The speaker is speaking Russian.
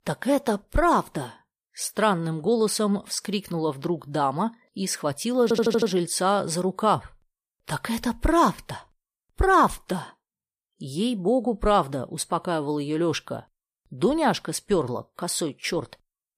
Так это правда? Странным голосом вскрикнула вдруг дама и схватила жильца за рукав. — Так это правда! Правда! — Ей-богу, правда! — успокаивал ее Лешка. — Дуняшка сперла, косой черт!